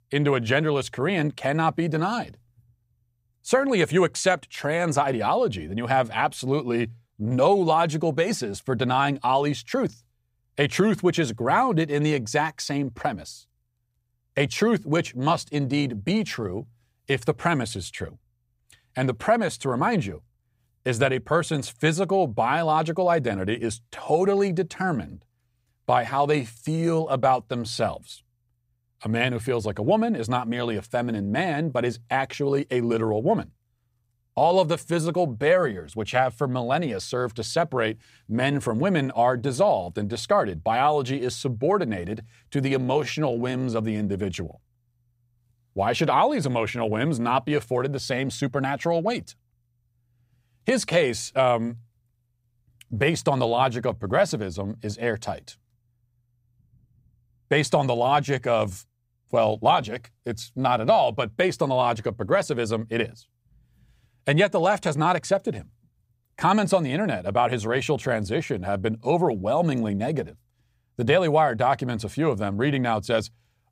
into a genderless Korean cannot be denied. Certainly, if you accept trans ideology, then you have absolutely no logical basis for denying Ali's truth, a truth which is grounded in the exact same premise, a truth which must indeed be true if the premise is true. And the premise, to remind you, is that a person's physical biological identity is totally determined by how they feel about themselves a man who feels like a woman is not merely a feminine man but is actually a literal woman all of the physical barriers which have for millennia served to separate men from women are dissolved and discarded biology is subordinated to the emotional whims of the individual why should ali's emotional whims not be afforded the same supernatural weight his case um, based on the logic of progressivism is airtight Based on the logic of, well, logic, it's not at all, but based on the logic of progressivism, it is. And yet the left has not accepted him. Comments on the internet about his racial transition have been overwhelmingly negative. The Daily Wire documents a few of them. Reading now, it says,